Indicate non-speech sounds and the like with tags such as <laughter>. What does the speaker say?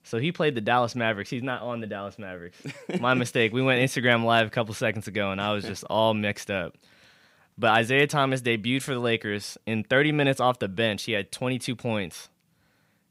So he played the Dallas Mavericks. He's not on the Dallas Mavericks. My <laughs> mistake. We went Instagram live a couple seconds ago, and I was just all mixed up. But Isaiah Thomas debuted for the Lakers in 30 minutes off the bench. He had 22 points.